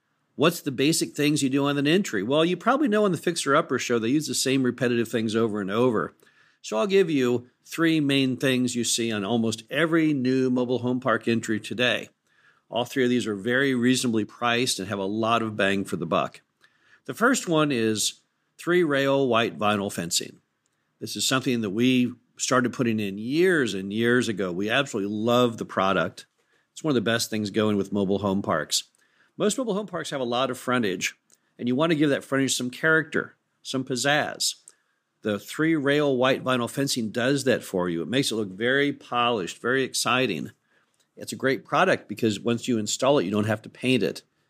What's the basic things you do on an entry? Well, you probably know on the Fixer Upper show, they use the same repetitive things over and over. So I'll give you three main things you see on almost every new mobile home park entry today. All three of these are very reasonably priced and have a lot of bang for the buck. The first one is three rail white vinyl fencing. This is something that we started putting in years and years ago. We absolutely love the product, it's one of the best things going with mobile home parks. Most mobile home parks have a lot of frontage, and you want to give that frontage some character, some pizzazz. The three-rail white vinyl fencing does that for you. It makes it look very polished, very exciting. It's a great product because once you install it, you don't have to paint it.